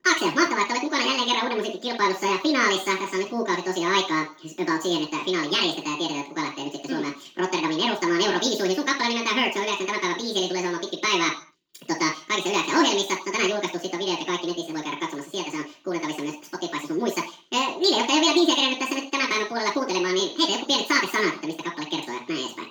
Aksel, mahtavaa, että olet mukana jälleen kerran uuden musiikin kilpailussa ja finaalissa. Tässä on nyt kuukausi tosiaan aikaa about siihen, että finaali järjestetään ja tiedetään, että kuka lähtee nyt sitten Suomea mm-hmm. Rotterdamiin edustamaan Euroviisuihin. Sun kappale on nimeltään Hurt se on yleäksän tämän päivän biisi, eli tulee se pitki pitkin päivää tota, kaikissa yleäksän ohjelmissa. Se on tänään julkaistu, siitä on videot ja kaikki netissä, se voi käydä katsomassa sieltä, se on kuunneltavissa myös Spotifyssa sun muissa Niille, jotka ei ole vielä biisiä kerännyt tässä nyt tämän päivän puolella kuuntelemaan, niin heitä, joku pienet saate että mistä kappale kertoo ja näin edespäin.